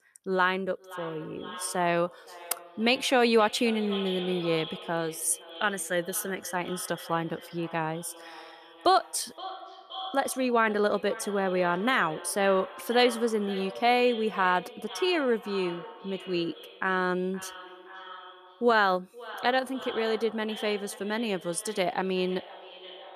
lined up for you. So make sure you are tuning in in the new year because honestly, there's some exciting stuff lined up for you guys. But. Let's rewind a little bit to where we are now. So, for those of us in the UK, we had the tier review midweek and well, I don't think it really did many favours for many of us, did it? I mean,